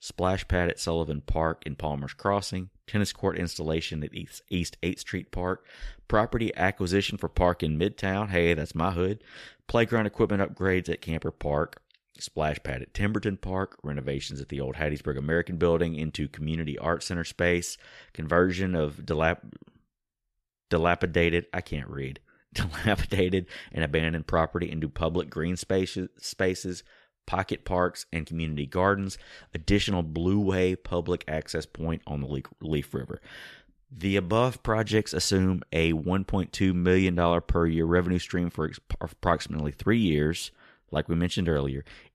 Splash pad at Sullivan Park in Palmer's Crossing. Tennis court installation at East 8th Street Park. Property acquisition for park in Midtown. Hey, that's my hood. Playground equipment upgrades at Camper Park splash pad at Timberton park renovations at the old Hattiesburg American building into community art center space conversion of dilap- dilapidated. I can't read dilapidated and abandoned property into public green spaces, spaces, pocket parks, and community gardens, additional blue way public access point on the Le- leaf river. The above projects assume a $1.2 million per year revenue stream for ex- approximately three years. Like we mentioned earlier,